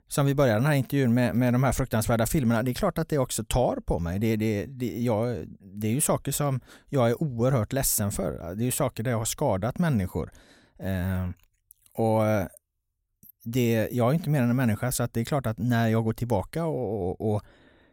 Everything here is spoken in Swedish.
som vi börjar den här intervjun med, med de här fruktansvärda filmerna. Det är klart att det också tar på mig. Det, det, det, jag, det är ju saker som jag är oerhört ledsen för. Det är ju saker där jag har skadat människor. Eh, och det, Jag är inte mer än en människa så att det är klart att när jag går tillbaka och, och, och